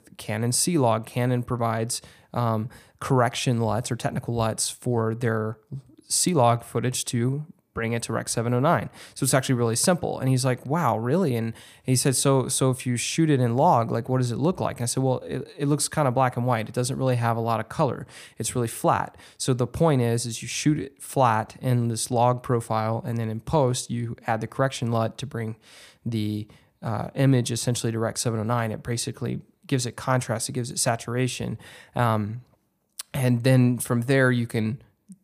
canon c log canon provides um, correction lut's or technical lut's for their c log footage to Bring it to Rec 709, so it's actually really simple. And he's like, "Wow, really?" And he said, "So, so if you shoot it in log, like, what does it look like?" And I said, "Well, it it looks kind of black and white. It doesn't really have a lot of color. It's really flat. So the point is, is you shoot it flat in this log profile, and then in post, you add the correction LUT to bring the uh, image essentially to Rec 709. It basically gives it contrast, it gives it saturation, um, and then from there, you can."